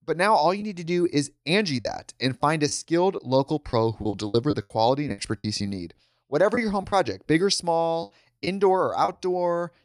But now all you need to do is angie that and find a skilled local pro who will deliver the quality and expertise you need. Whatever your home project, big or small, Indoor or outdoor,